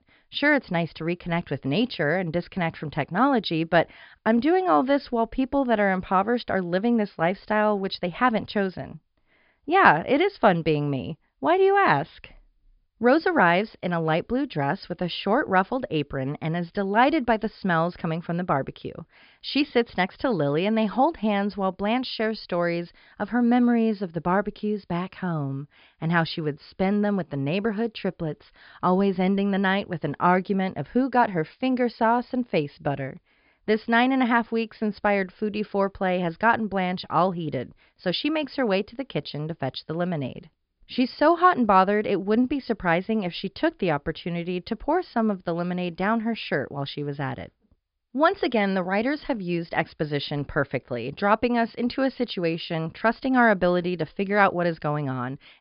Sure, it's nice to reconnect with nature and disconnect from technology, but I'm doing all this while people that are impoverished are living this lifestyle which they haven't chosen. Yeah, it is fun being me. Why do you ask? Rose arrives in a light blue dress with a short ruffled apron and is delighted by the smells coming from the barbecue. She sits next to Lily and they hold hands while Blanche shares stories of her memories of the barbecues back home, and how she would spend them with the neighborhood triplets, always ending the night with an argument of who got her finger sauce and face butter. This nine and a half weeks' inspired foodie foreplay has gotten Blanche all heated, so she makes her way to the kitchen to fetch the lemonade. She's so hot and bothered, it wouldn't be surprising if she took the opportunity to pour some of the lemonade down her shirt while she was at it. Once again, the writers have used exposition perfectly, dropping us into a situation, trusting our ability to figure out what is going on.